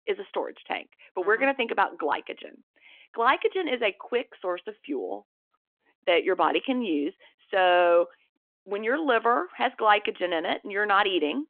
is a storage tank but mm-hmm. we're going to think about glycogen glycogen is a quick source of fuel that your body can use so when your liver has glycogen in it and you're not eating